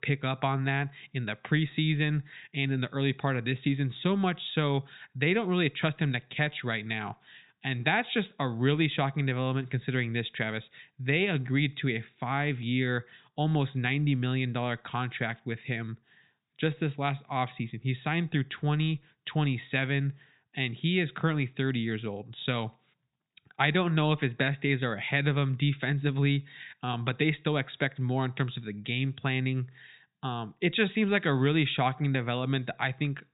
pick up on that in the preseason and in the early part of this season, so much so they don't really trust him to catch right now. And that's just a really shocking development, considering this, Travis. They agreed to a five year, almost 90 million dollar contract with him. Just this last offseason, he signed through 2027 and he is currently 30 years old. So I don't know if his best days are ahead of him defensively, um, but they still expect more in terms of the game planning. Um, it just seems like a really shocking development that I think